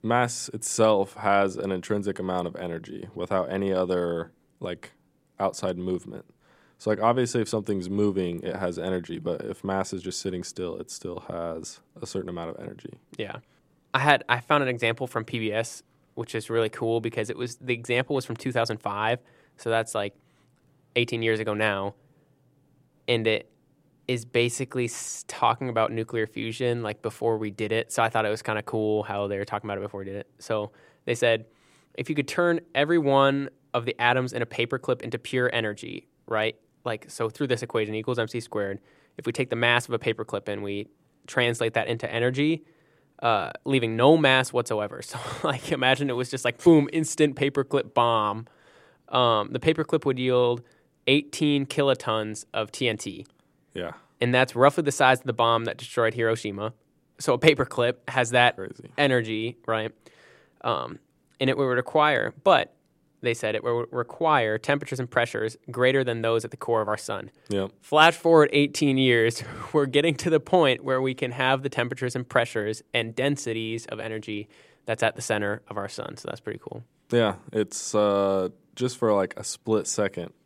mass itself has an intrinsic amount of energy without any other like outside movement. So like obviously if something's moving it has energy, but if mass is just sitting still it still has a certain amount of energy. Yeah. I had I found an example from PBS which is really cool because it was the example was from 2005, so that's like 18 years ago now. And it is basically talking about nuclear fusion like before we did it. So I thought it was kind of cool how they were talking about it before we did it. So they said if you could turn every one of the atoms in a paperclip into pure energy, right? Like so through this equation equals mc squared. If we take the mass of a paperclip and we translate that into energy, uh, leaving no mass whatsoever. So like imagine it was just like boom, instant paperclip bomb. Um, the paperclip would yield eighteen kilotons of TNT. Yeah. And that's roughly the size of the bomb that destroyed Hiroshima. So, a paperclip has that Crazy. energy, right? Um, and it would require, but they said it would require temperatures and pressures greater than those at the core of our sun. Yep. Flash forward 18 years, we're getting to the point where we can have the temperatures and pressures and densities of energy that's at the center of our sun. So, that's pretty cool. Yeah, it's uh, just for like a split second.